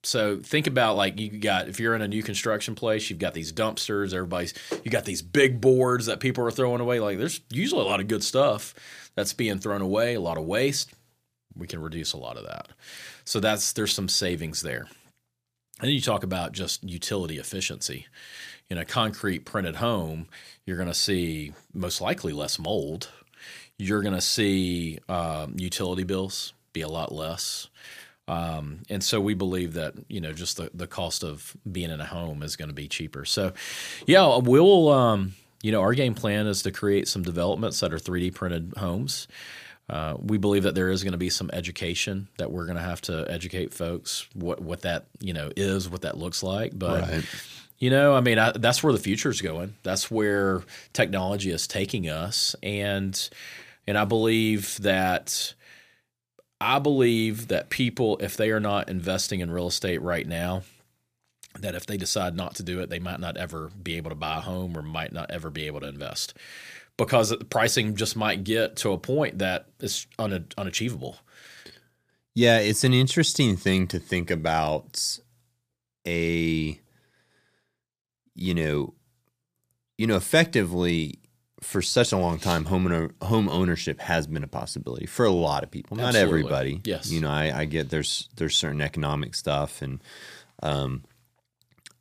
So think about like, you got, if you're in a new construction place, you've got these dumpsters, everybody's, you got these big boards that people are throwing away. Like, there's usually a lot of good stuff that's being thrown away, a lot of waste. We can reduce a lot of that. So that's, there's some savings there. And then you talk about just utility efficiency. In a concrete printed home, you're gonna see most likely less mold you're going to see um, utility bills be a lot less um, and so we believe that you know just the, the cost of being in a home is going to be cheaper so yeah we'll um, you know our game plan is to create some developments that are 3d printed homes uh, we believe that there is going to be some education that we're going to have to educate folks what what that you know is what that looks like but right. You know, I mean, I, that's where the future is going. That's where technology is taking us, and and I believe that I believe that people, if they are not investing in real estate right now, that if they decide not to do it, they might not ever be able to buy a home, or might not ever be able to invest because the pricing just might get to a point that is un, unachievable. Yeah, it's an interesting thing to think about. A you know, you know, effectively for such a long time, home home ownership has been a possibility for a lot of people. Not Absolutely. everybody, yes. You know, I, I get there's there's certain economic stuff, and um,